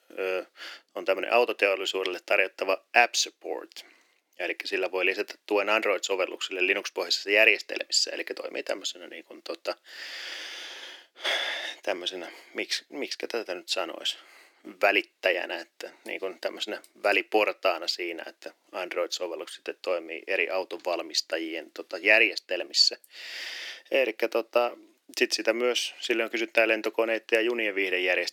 on, on autoteollisuudelle tarjottava App Support – Eli sillä voi lisätä tuen android sovelluksille Linux-pohjaisissa järjestelmissä. Eli toimii tämmöisenä niin kuin, tota, tämmöisenä, miksi, tätä nyt sanoisi, mm. välittäjänä, että niin kuin tämmöisenä väliportaana siinä, että Android-sovellukset toimii eri autonvalmistajien tota, järjestelmissä. Eli tota, sitten sitä myös, silloin kysytään lentokoneita ja junien